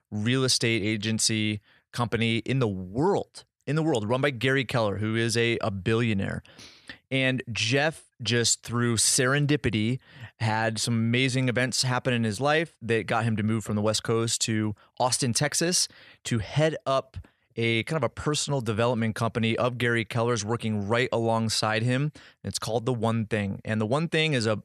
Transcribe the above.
real estate agency company in the world, in the world, run by Gary Keller, who is a, a billionaire. And Jeff, just through serendipity, had some amazing events happen in his life that got him to move from the West Coast to Austin, Texas to head up. A kind of a personal development company of Gary Keller's working right alongside him. It's called The One Thing. And The One Thing is a,